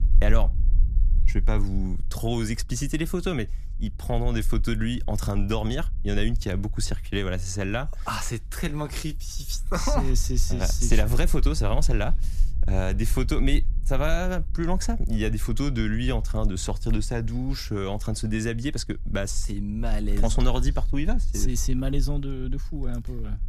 et alors, je ne vais pas vous trop vous expliciter les photos, mais ils prendront des photos de lui en train de dormir. Il y en a une qui a beaucoup circulé. Voilà, c'est celle-là. Ah, oh, c'est tellement creepy c'est, c'est, c'est, ouais, c'est, c'est la chouette. vraie photo. C'est vraiment celle-là. Euh, des photos, mais ça va plus loin que ça. Il y a des photos de lui en train de sortir de sa douche, euh, en train de se déshabiller parce que bah c'est malaisant. Il prend son ordi partout où il va. C'est, c'est, c'est malaisant de, de fou ouais, un peu. Ouais.